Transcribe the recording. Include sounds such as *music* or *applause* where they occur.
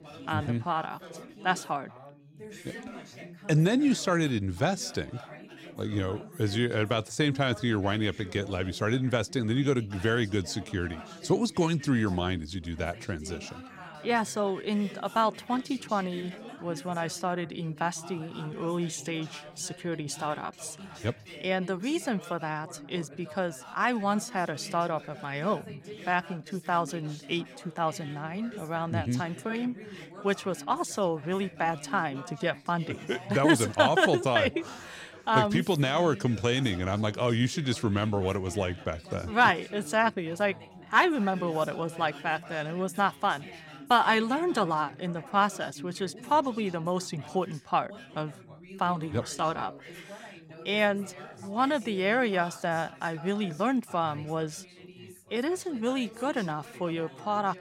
on mm-hmm. the product? That's hard. Yeah. And then you started investing. Like, you know, as you at about the same time that you're winding up at GitLab, you started investing. And then you go to very good security. So what was going through your mind as you do that transition? Yeah, so in about 2020 was when I started investing in early stage security startups. Yep. And the reason for that is because I once had a startup of my own back in 2008, 2009, around mm-hmm. that time frame, which was also a really bad time to get funding. *laughs* that was an awful time. *laughs* like, like um, people now are complaining and i'm like oh you should just remember what it was like back then right exactly it's like i remember what it was like back then it was not fun but i learned a lot in the process which is probably the most important part of founding yep. a startup and one of the areas that i really learned from was it isn't really good enough for your